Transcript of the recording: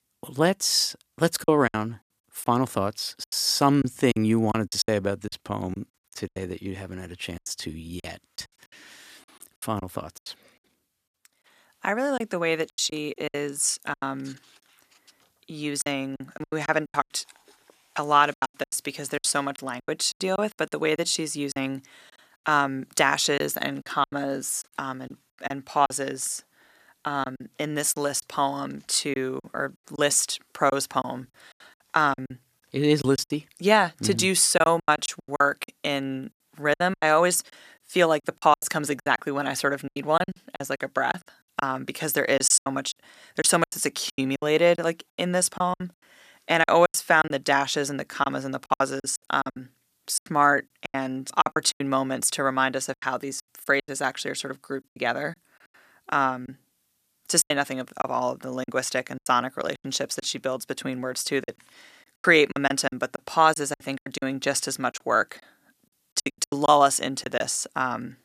let's let's go around. Final thoughts. Something you wanted to say about this poem today that you haven't had a chance to yet. Final thoughts. I really like the way that she is um, using. I mean, we haven't talked. A lot about this because there's so much language to deal with, but the way that she's using um, dashes and commas um, and and pauses um, in this list poem to or list prose poem, um, it is listy. Yeah, to mm-hmm. do so much work in rhythm, I always feel like the pause comes exactly when I sort of need one as like a breath um, because there is so much. There's so much that's accumulated like in this poem and i always found the dashes and the commas and the pauses um, smart and opportune moments to remind us of how these phrases actually are sort of grouped together um, to say nothing of, of all of the linguistic and sonic relationships that she builds between words too that create momentum but the pauses i think are doing just as much work to, to lull us into this um,